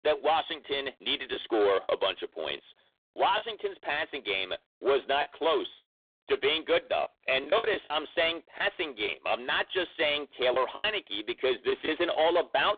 that Washington needed to score a bunch of points. Washington's passing game was not close to being good enough. And notice I'm saying passing game. I'm not just saying Taylor Heineke because this isn't all